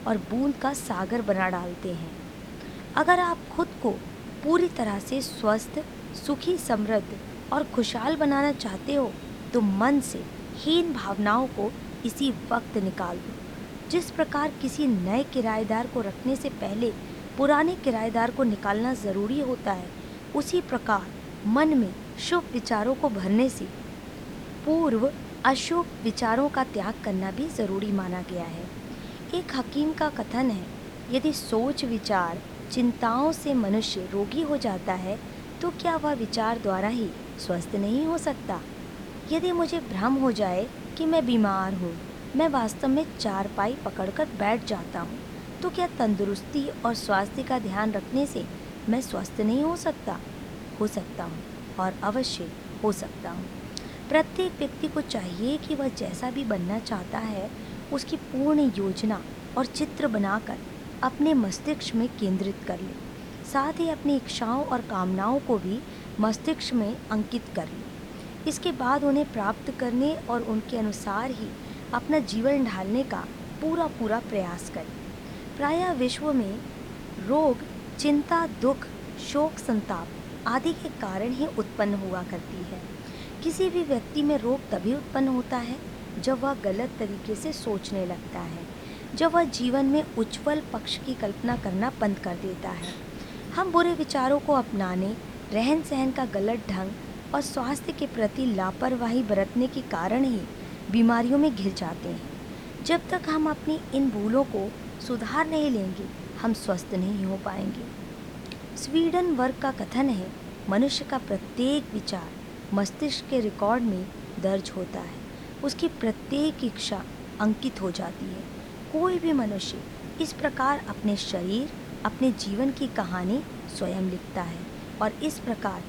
और बूंद का सागर बना डालते हैं अगर आप खुद को पूरी तरह से स्वस्थ सुखी समृद्ध और खुशहाल बनाना चाहते हो, तो मन से हीन भावनाओं को इसी वक्त निकाल दो जिस प्रकार किसी नए किराएदार को रखने से पहले पुराने किराएदार को निकालना जरूरी होता है उसी प्रकार मन में शुभ विचारों को भरने से पूर्व अशुभ विचारों का त्याग करना भी जरूरी माना गया है एक हकीम का कथन है यदि सोच विचार चिंताओं से मनुष्य रोगी हो जाता है तो क्या वह विचार द्वारा ही स्वस्थ नहीं हो सकता यदि मुझे भ्रम हो जाए कि मैं बीमार हूँ मैं वास्तव में चार पाई पकड़ कर बैठ जाता हूँ तो क्या तंदुरुस्ती और स्वास्थ्य का ध्यान रखने से मैं स्वस्थ नहीं हो सकता हो सकता हूँ और अवश्य हो सकता हूँ प्रत्येक व्यक्ति को चाहिए कि वह जैसा भी बनना चाहता है उसकी पूर्ण योजना और चित्र बनाकर अपने मस्तिष्क में केंद्रित कर ले साथ ही अपनी इच्छाओं और कामनाओं को भी मस्तिष्क में अंकित कर ले इसके बाद उन्हें प्राप्त करने और उनके अनुसार ही अपना जीवन ढालने का पूरा पूरा प्रयास करें। प्राय विश्व में रोग चिंता दुख शोक संताप आदि के कारण ही उत्पन्न हुआ करती है किसी भी व्यक्ति में रोग तभी उत्पन्न होता है जब वह गलत तरीके से सोचने लगता है जब वह जीवन में उज्जवल पक्ष की कल्पना करना बंद कर देता है हम बुरे विचारों को अपनाने रहन सहन का गलत ढंग और स्वास्थ्य के प्रति लापरवाही बरतने के कारण ही बीमारियों में घिर जाते हैं जब तक हम अपनी इन भूलों को सुधार नहीं लेंगे हम स्वस्थ नहीं हो पाएंगे स्वीडन वर्ग का कथन है मनुष्य का प्रत्येक विचार मस्तिष्क के रिकॉर्ड में दर्ज होता है उसकी प्रत्येक इच्छा अंकित हो जाती है कोई भी मनुष्य इस प्रकार अपने शरीर, अपने शरीर जीवन की कहानी स्वयं लिखता है और इस प्रकार